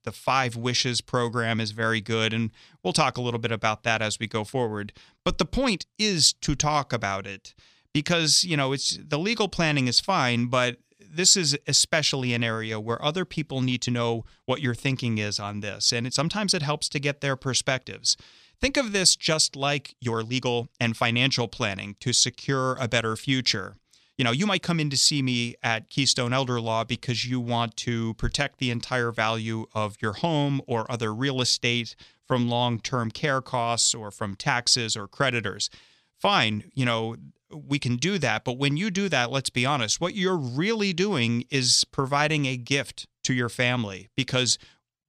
The Five Wishes program is very good. And we'll talk a little bit about that as we go forward. But the point is to talk about it because, you know, it's the legal planning is fine, but this is especially an area where other people need to know what your thinking is on this and it, sometimes it helps to get their perspectives think of this just like your legal and financial planning to secure a better future you know you might come in to see me at keystone elder law because you want to protect the entire value of your home or other real estate from long-term care costs or from taxes or creditors fine you know we can do that but when you do that let's be honest what you're really doing is providing a gift to your family, because